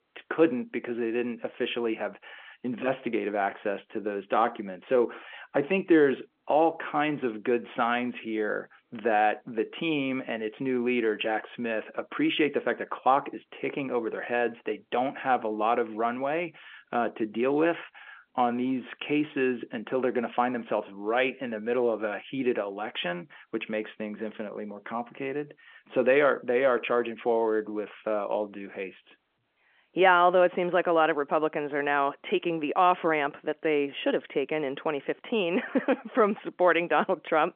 couldn't because they didn't officially have investigative access to those documents. So I think there's all kinds of good signs here that the team and its new leader Jack Smith appreciate the fact a clock is ticking over their heads. they don't have a lot of runway uh, to deal with on these cases until they're going to find themselves right in the middle of a heated election, which makes things infinitely more complicated. so they are they are charging forward with uh, all due haste. Yeah, although it seems like a lot of Republicans are now taking the off ramp that they should have taken in 2015 from supporting Donald Trump.